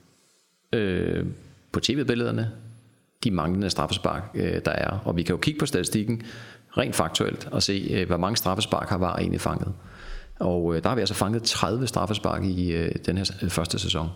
øh, på tv-billederne, de manglende straffespark, øh, der er. Og vi kan jo kigge på statistikken rent faktuelt og se, øh, hvor mange straffesparker var egentlig fanget. Og der har vi altså fanget 30 straffespark i den her første sæson,